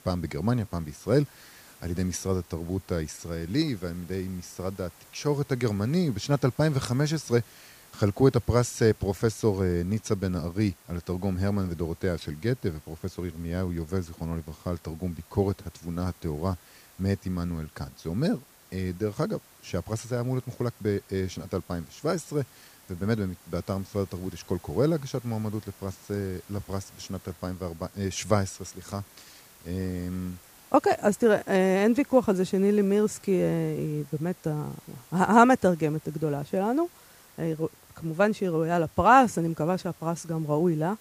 פעם בגרמניה, פעם בישראל. על ידי משרד התרבות הישראלי ועל ידי משרד התקשורת הגרמני. בשנת 2015 חלקו את הפרס פרופסור ניצה בן-ארי על התרגום הרמן ודורותיה של גתה ופרופסור ירמיהו יובל, זיכרונו לברכה, על תרגום ביקורת התבונה הטהורה מאת עמנואל קאנד. זה אומר, דרך אגב, שהפרס הזה היה אמור להיות מחולק בשנת 2017, ובאמת באתר משרד התרבות יש קול קורא להגשת מועמדות לפרס לפרס בשנת 2017. סליחה, אוקיי, okay, אז תראה, אין ויכוח על זה שנילי מירסקי היא באמת המתרגמת הגדולה שלנו. כמובן שהיא ראויה לפרס, אני מקווה שהפרס גם ראוי לה.